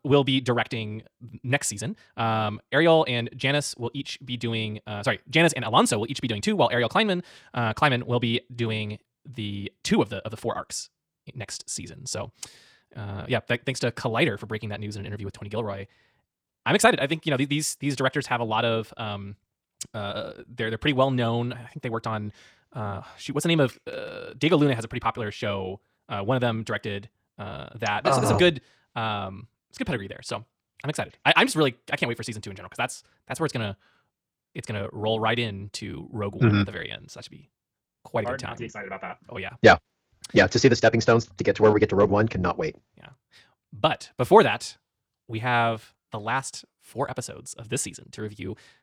will be directing next season um ariel and janice will each be doing uh sorry janice and alonso will each be doing two while ariel kleinman uh kleinman will be doing the two of the of the four arcs next season so uh yeah th- thanks to collider for breaking that news in an interview with tony gilroy i'm excited i think you know these these directors have a lot of um uh they're they're pretty well known i think they worked on uh shoot what's the name of uh diego luna has a pretty popular show uh one of them directed uh that so there's a oh. good um it's a good pedigree there so i'm excited i i'm just really i can't wait for season two in general because that's that's where it's gonna it's gonna roll right in to rogue one mm-hmm. at the very end so that should be Quite a good time not to be excited about that. Oh, yeah. Yeah. Yeah. To see the stepping stones to get to where we get to Rogue One cannot wait. Yeah. But before that, we have the last four episodes of this season to review.